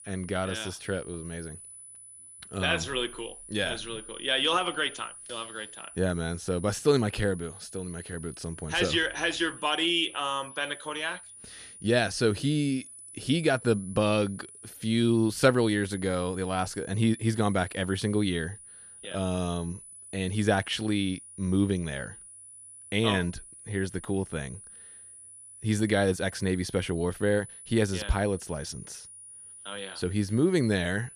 and got yeah. us this trip. It was amazing. That's um, really cool. Yeah, that's really cool. Yeah, you'll have a great time. You'll have a great time. Yeah, man. So, but I still in my caribou. Still in my caribou at some point. Has so, your has your buddy um, been to Kodiak Yeah. So he he got the bug few several years ago the Alaska, and he he's gone back every single year. Yeah. Um, and he's actually moving there. And oh. here's the cool thing. He's the guy that's ex Navy special warfare. He has his yeah. pilot's license. Oh yeah. So he's moving there.